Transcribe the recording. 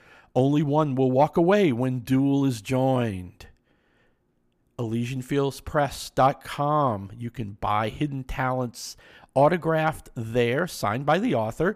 Only one will walk away when duel is joined. ElysianFieldsPress.com You can buy Hidden Talents Autographed there Signed by the author